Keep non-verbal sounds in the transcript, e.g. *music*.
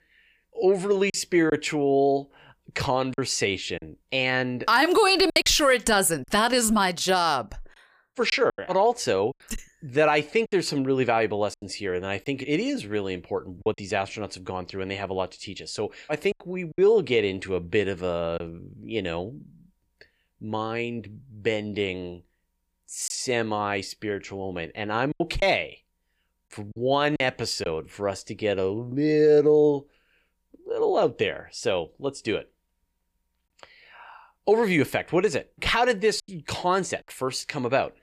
overly spiritual conversation. And I'm going to make sure it doesn't. That is my job. For sure. But also, *laughs* that I think there's some really valuable lessons here. And I think it is really important what these astronauts have gone through, and they have a lot to teach us. So I think we will get into a bit of a, you know, mind bending, semi spiritual moment. And I'm okay for one episode for us to get a little, little out there. So let's do it. Overview effect. What is it? How did this concept first come about?